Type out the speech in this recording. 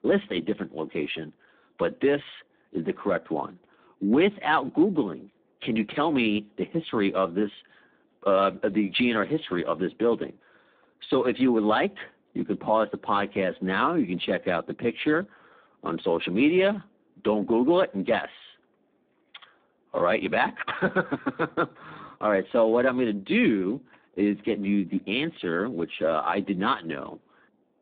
list a different location but this is the correct one. without googling can you tell me the history of this uh, the GNR history of this building? So if you would like, you can pause the podcast now. you can check out the picture on social media. Don't Google it and guess. All right, you back? All right, so what I'm going to do is get you the answer, which uh, I did not know.